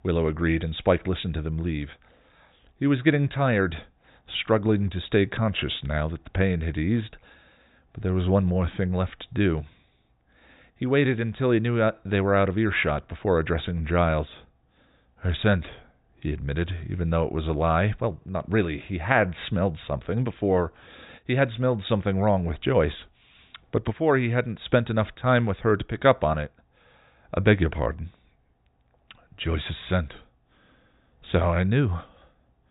willow agreed and spike listened to them leave he was getting tired struggling to stay conscious now that the pain had eased but there was one more thing left to do. He waited until he knew that they were out of earshot before addressing Giles. Her scent, he admitted, even though it was a lie-well, not really, he had smelled something before-he had smelled something wrong with Joyce, but before he hadn't spent enough time with her to pick up on it. I beg your pardon. Joyce's scent. So I knew.